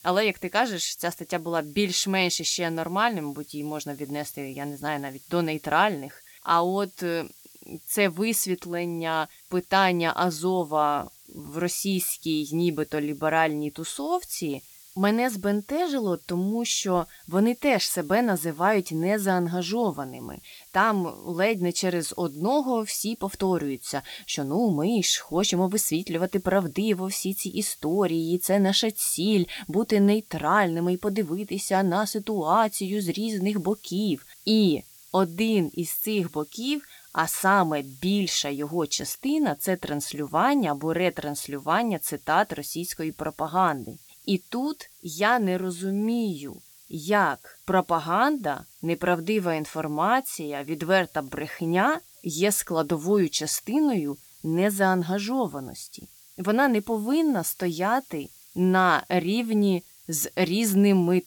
Але як ти кажеш, ця стаття була більш-менш ще нормальним, будь її можна віднести, я не знаю, навіть до нейтральних. А от. Це висвітлення питання Азова в російській, нібито ліберальній тусовці, мене збентежило, тому що вони теж себе називають незаангажованими. Там ледь не через одного всі повторюються, що ну ми ж хочемо висвітлювати правдиво всі ці історії, це наша ціль бути нейтральними і подивитися на ситуацію з різних боків. І один із цих боків, а саме більша його частина це транслювання або ретранслювання цитат російської пропаганди. І тут я не розумію, як пропаганда, неправдива інформація, відверта брехня є складовою частиною незаангажованості. Вона не повинна стояти на рівні. З різними